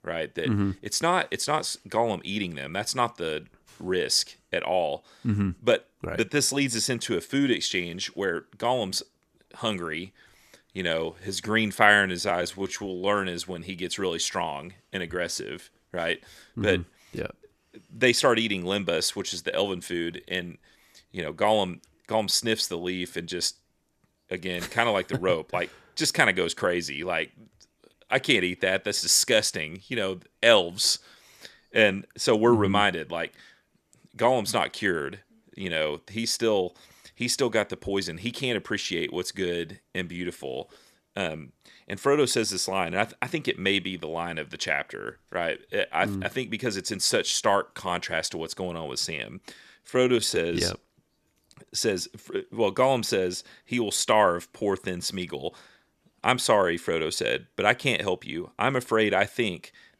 right? That mm-hmm. it's not it's not Gollum eating them. That's not the risk at all. Mm-hmm. But right. but this leads us into a food exchange where Gollum's hungry, you know, his green fire in his eyes, which we'll learn is when he gets really strong and aggressive right mm-hmm. but yeah they start eating limbus which is the elven food and you know gollum gollum sniffs the leaf and just again kind of like the rope like just kind of goes crazy like i can't eat that that's disgusting you know elves and so we're mm-hmm. reminded like gollum's not cured you know he's still he's still got the poison he can't appreciate what's good and beautiful um, and Frodo says this line and I, th- I think it may be the line of the chapter right I, th- mm. I think because it's in such stark contrast to what's going on with Sam Frodo says yep. says well Gollum says he will starve poor thin Smeagol I'm sorry Frodo said but I can't help you I'm afraid I think